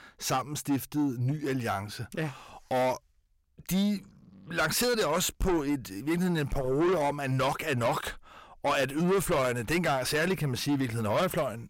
sammenstiftet Ny Alliance. Ja. Og de lancerede det også på et, virkeligheden en parole om, at nok er nok. Og at yderfløjene, dengang særligt kan man sige i virkeligheden højrefløjen,